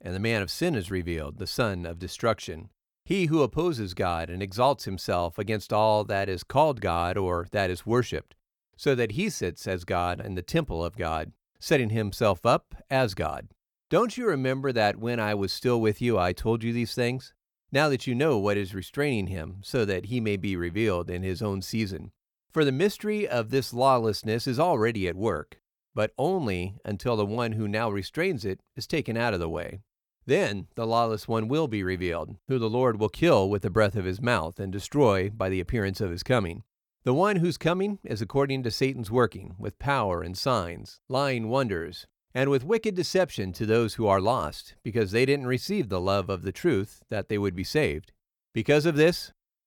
and the man of sin is revealed the son of destruction he who opposes God and exalts himself against all that is called God or that is worshipped, so that he sits as God in the temple of God, setting himself up as God. Don't you remember that when I was still with you I told you these things? Now that you know what is restraining him, so that he may be revealed in his own season. For the mystery of this lawlessness is already at work, but only until the one who now restrains it is taken out of the way. Then the lawless one will be revealed, who the Lord will kill with the breath of his mouth and destroy by the appearance of his coming. The one whose coming is according to Satan's working, with power and signs, lying wonders, and with wicked deception to those who are lost, because they didn't receive the love of the truth that they would be saved. Because of this,